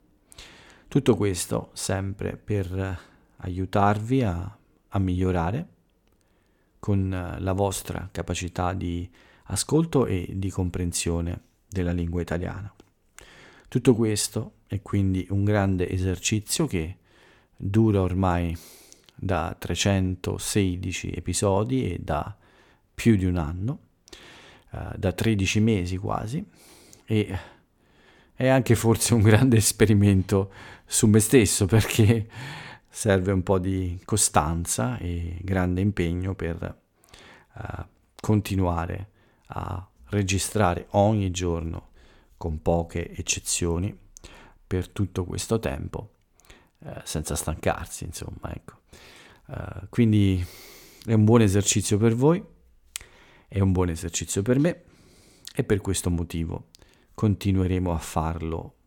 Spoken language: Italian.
Tutto questo sempre per aiutarvi a, a migliorare con la vostra capacità di ascolto e di comprensione della lingua italiana. Tutto questo è quindi un grande esercizio che dura ormai da 316 episodi e da più di un anno, da 13 mesi quasi. E' è anche forse un grande esperimento su me stesso, perché serve un po' di costanza e grande impegno per uh, continuare a registrare ogni giorno, con poche eccezioni, per tutto questo tempo, uh, senza stancarsi, insomma, ecco. Uh, quindi è un buon esercizio per voi, è un buon esercizio per me e per questo motivo continueremo a farlo